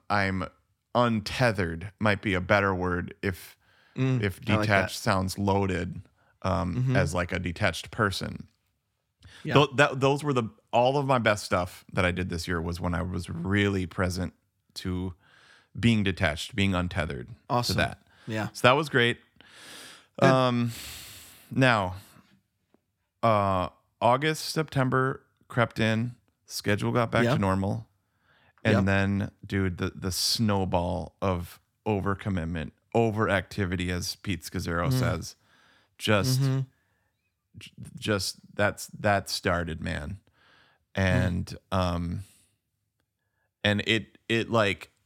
I'm untethered might be a better word if. Mm, if detached like sounds loaded um, mm-hmm. as like a detached person. Yeah. Th- that those were the all of my best stuff that I did this year was when I was really present to being detached, being untethered awesome. to that. Yeah. So that was great. Good. Um now uh August, September crept in, schedule got back yep. to normal. And yep. then dude the the snowball of overcommitment Overactivity, as Pete Scazzaro mm-hmm. says, just mm-hmm. j- just that's that started, man. And mm-hmm. um and it it like